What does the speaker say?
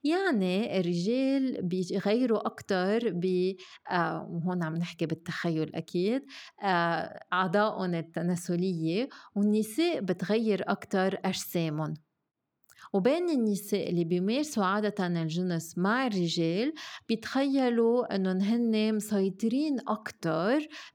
يعني الرجال بيغيروا اكثر ب بي اه هون عم نحكي بالتخيل اكيد أعضائهم اه التناسليه والنساء بتغير اكثر اجسامهم وبين النساء اللي بيمارسوا عادة الجنس مع الرجال بيتخيلوا انهم هن مسيطرين اكثر